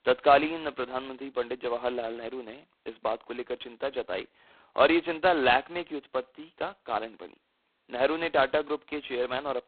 तत्कालीन प्रधानमंत्री पंडित जवाहरलाल नेहरू ने इस बात को लेकर चिंता जताई और ये चिंता लैकमे की उत्पत्ति का कारण बनी नेहरू ने टाटा ग्रुप के चेयरमैन और